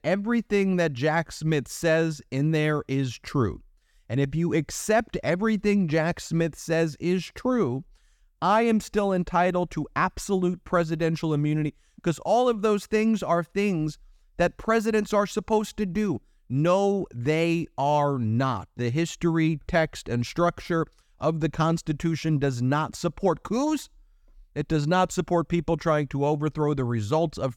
everything that Jack Smith says in there is true, and if you accept everything Jack Smith says is true, I am still entitled to absolute presidential immunity because all of those things are things that presidents are supposed to do. No, they are not. The history, text, and structure of the Constitution does not support coups. It does not support people trying to overthrow the results of